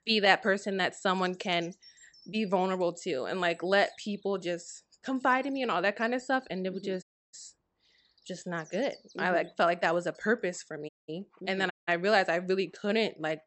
be that person that someone can be vulnerable to and like let people just confide in me and all that kind of stuff. And mm-hmm. it would just just not good. Mm-hmm. I like felt like that was a purpose for me. Mm-hmm. And then I realized I really couldn't like